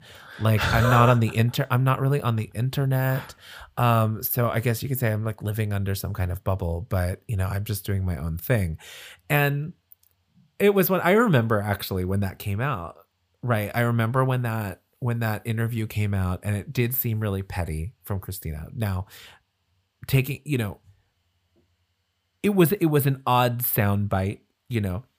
like i'm not on the inter i'm not really on the internet um so i guess you could say i'm like living under some kind of bubble but you know i'm just doing my own thing and it was what i remember actually when that came out right i remember when that when that interview came out and it did seem really petty from christina now taking you know it was it was an odd sound bite you know,